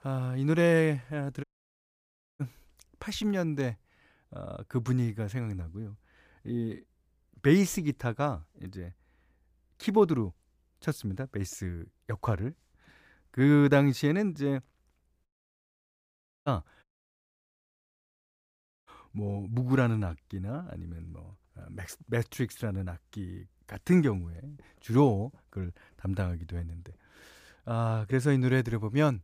아, 이 노래 아, 들으면 80년대 그 분위기가 생각나고요. 이 베이스 기타가 이제 키보드로 쳤습니다 베이스 역할을. 그 당시에는 이제 베이스가 뭐무구라는 악기나 아니면 뭐 맥, 매트릭스라는 악기 같은 경우에 주로 그걸 담당하기도 했는데. 아, 그래서 이노래들어 보면,